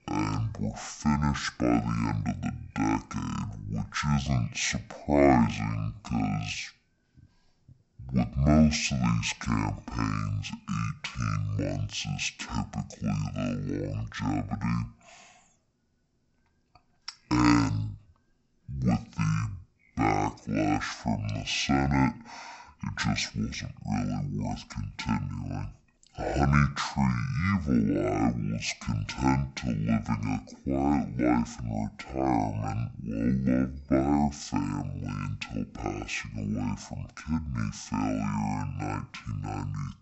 and were finished by the end of the decade, which isn't surprising because with most of these campaigns, 18 months is typically the longevity. And With the backlash from the Senate, it just wasn't really worth continuing. Honey Tree Evil Eye was content to living a quiet life in retirement, well loved by her family, until passing away from kidney failure in